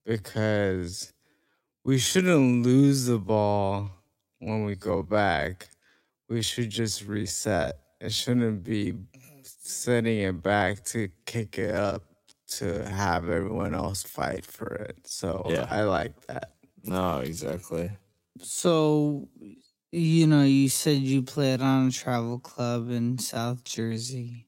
because we shouldn't lose the ball when we go back we should just reset it shouldn't be sending it back to kick it up to have everyone else fight for it so yeah. i like that no exactly so you know you said you played on a travel club in south jersey